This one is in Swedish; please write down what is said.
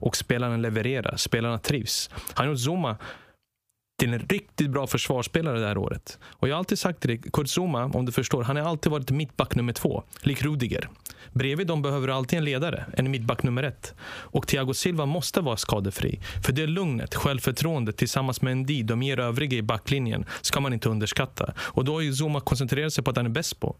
och spelarna levererar, spelarna trivs. Han har gjort Zuma till en riktigt bra försvarsspelare det här året. Och jag har alltid sagt till dig, om du förstår, han har alltid varit mittback nummer två, lik Rudiger. Bredvid dem behöver alltid en ledare, en mittback nummer ett. Och Thiago Silva måste vara skadefri, för det är lugnet, självförtroendet tillsammans med Ndi, de ger övriga i backlinjen, ska man inte underskatta. Och då har ju Zoma koncentrerat sig på att han är bäst på